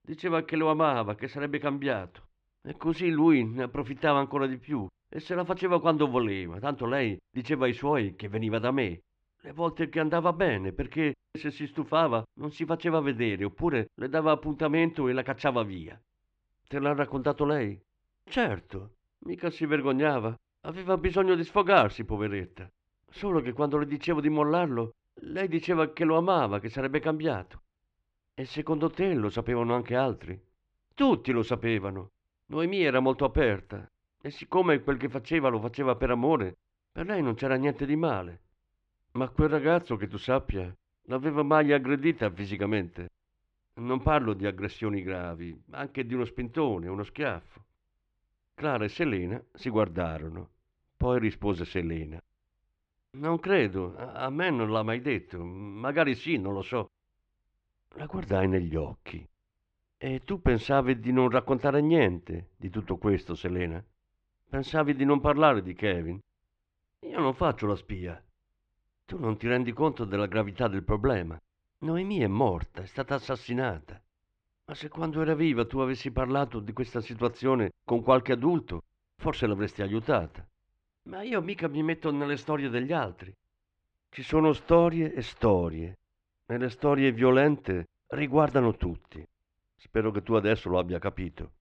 Diceva che lo amava, che sarebbe cambiato. E così lui ne approfittava ancora di più e se la faceva quando voleva. Tanto lei diceva ai suoi che veniva da me, le volte che andava bene, perché se si stufava non si faceva vedere, oppure le dava appuntamento e la cacciava via. Te l'ha raccontato lei? Certo, mica si vergognava, aveva bisogno di sfogarsi, poveretta. Solo che quando le dicevo di mollarlo, lei diceva che lo amava, che sarebbe cambiato. E secondo te lo sapevano anche altri? Tutti lo sapevano. Noemi era molto aperta, e siccome quel che faceva lo faceva per amore, per lei non c'era niente di male. Ma quel ragazzo, che tu sappia, l'aveva mai aggredita fisicamente. Non parlo di aggressioni gravi, anche di uno spintone, uno schiaffo. Clara e Selena si guardarono, poi rispose Selena. Non credo, a me non l'ha mai detto, magari sì, non lo so. La guardai negli occhi. E tu pensavi di non raccontare niente di tutto questo, Selena? Pensavi di non parlare di Kevin? Io non faccio la spia. Tu non ti rendi conto della gravità del problema. Noemi è morta, è stata assassinata. Ma se quando era viva tu avessi parlato di questa situazione con qualche adulto, forse l'avresti aiutata. Ma io mica mi metto nelle storie degli altri. Ci sono storie e storie. Nelle storie violente riguardano tutti. Spero che tu adesso lo abbia capito.